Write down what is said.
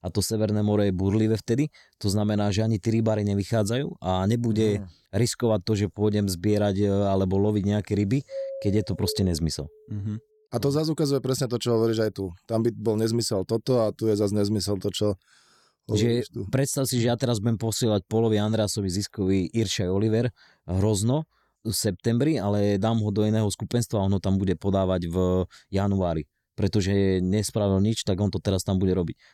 a to Severné more je burlivé vtedy. To znamená, že ani tí rybári nevychádzajú a nebude mm. riskovať to, že pôjdem zbierať alebo loviť nejaké ryby, keď je to proste nezmysel. Mm-hmm. A to zase ukazuje presne to, čo hovoríš aj tu. Tam by bol nezmysel toto a tu je zase nezmysel to, čo. Že, tu. Predstav si, že ja teraz budem posielať polovi Andreasovi ziskový Iršaj Oliver hrozno v septembri, ale dám ho do iného skupenstva a on ho tam bude podávať v januári pretože nespravil nič, tak on to teraz tam bude robiť.